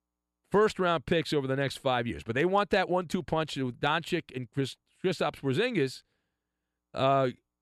first-round picks over the next five years. But they want that one-two punch with Doncic and Chris Porzingis, uh,